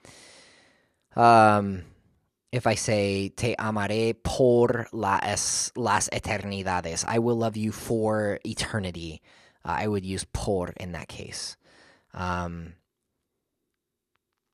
Um if I say, te amaré por la es, las eternidades, I will love you for eternity. Uh, I would use por in that case. Um,